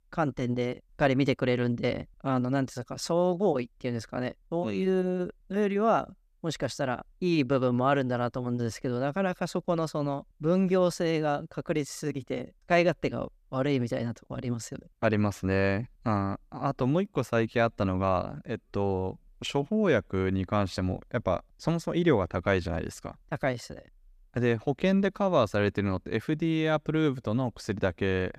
観点で、彼見てくれるんで、あの、なんていうんですか、総合医っていうんですかね、そういうのよりは、もしかしたらいい部分もあるんだなと思うんですけど、なかなかそこのその分業性が確立しすぎて、使い勝手が悪いみたいなとこありますよね。ありますね。ああとともう一個最近っったのがえっと処方薬に関しても、やっぱそもそも医療が高いじゃないですか。高いですね。で、保険でカバーされてるのって FDA アプルーブとの薬だけ